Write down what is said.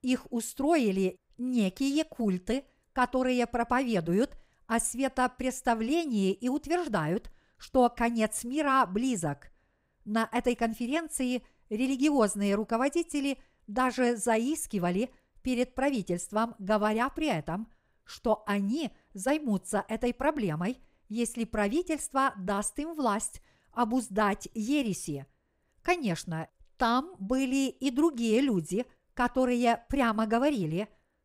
Их устроили некие культы, которые проповедуют о светопреставлении и утверждают, что конец мира близок. На этой конференции религиозные руководители даже заискивали перед правительством, говоря при этом, что они займутся этой проблемой, если правительство даст им власть обуздать ереси. Конечно, там были и другие люди, которые прямо говорили,